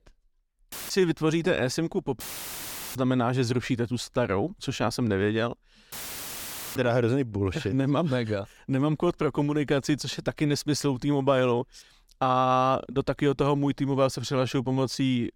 Když si vytvoříte SIMku poprvé znamená, že zrušíte tu starou, což já jsem nevěděl. Nemám, mega. Nemám kód pro komunikaci, což je taky nesmysl u T-Mobile. A do takového toho můj t se přihlašují pomocí